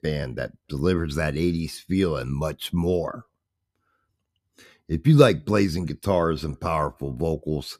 that delivers that 80s feel and much more if you like blazing guitars and powerful vocals